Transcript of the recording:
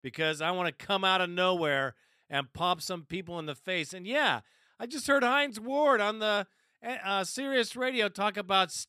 because I want to come out of nowhere and pop some people in the face. And yeah, I just heard Heinz Ward on the uh, serious radio talk about